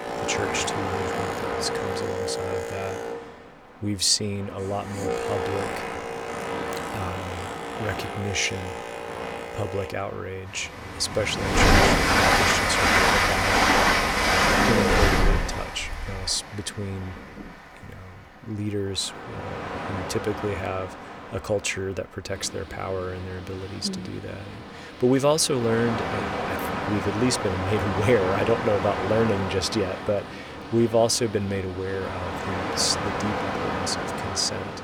the church too movement that comes alongside of that we've seen a lot more public um, recognition public outrage especially in church in christian circles mm-hmm. about inappropriate touch uh, between you know leaders uh, who typically have a culture that protects their power and their abilities mm-hmm. to do that but we've also learned I, I we've at least been made aware i don't know about learning just yet but we've also been made aware of the the deep importance of consent